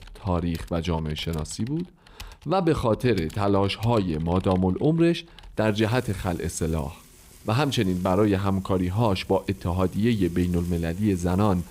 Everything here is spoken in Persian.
تاریخ و جامعه شناسی بود و به خاطر تلاش‌های مادام العمرش در جهت خلع سلاح و همچنین برای همکاریهاش با اتحادیه المللی زنان